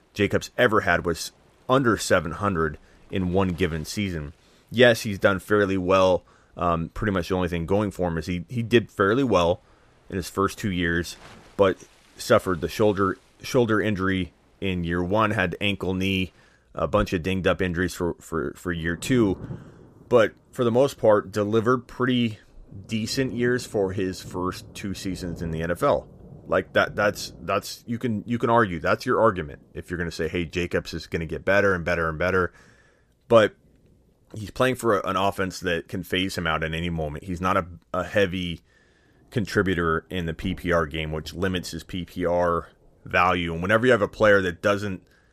Jacobs ever had was under 700 in one given season. Yes, he's done fairly well. Um, pretty much the only thing going for him is he he did fairly well in his first two years, but suffered the shoulder shoulder injury in year one. Had ankle, knee, a bunch of dinged up injuries for for, for year two, but for the most part delivered pretty decent years for his first two seasons in the NFL. Like that. That's that's you can you can argue that's your argument if you're going to say hey Jacobs is going to get better and better and better, but he's playing for a, an offense that can phase him out at any moment. He's not a, a heavy contributor in the PPR game, which limits his PPR value. And whenever you have a player that doesn't,